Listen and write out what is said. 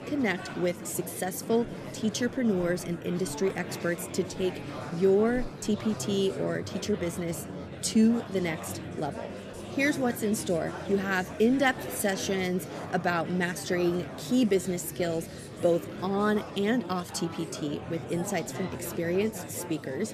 connect with successful teacherpreneurs and industry experts to take your TPT or teacher business to the next level. Here's what's in store. You have in depth sessions about mastering key business skills, both on and off TPT, with insights from experienced speakers.